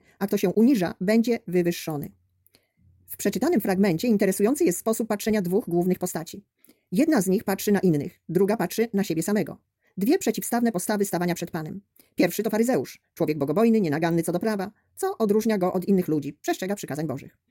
a kto się uniża, będzie wywyższony. W przeczytanym fragmencie interesujący jest sposób patrzenia dwóch głównych postaci. Jedna z nich patrzy na innych, druga patrzy na siebie samego. Dwie przeciwstawne postawy stawania przed Panem. Pierwszy to faryzeusz, człowiek bogobojny, nienaganny co do prawa, co odróżnia go od innych ludzi, przestrzega przykazań Bożych.